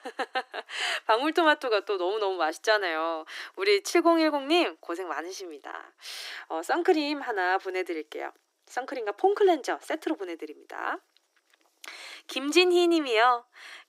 방울토마토가 또 너무너무 맛있잖아요. 우리 7010님, 고생 많으십니다. 어, 선크림 하나 보내드릴게요. 선크림과 폼클렌저 세트로 보내드립니다. 김진희 님이요.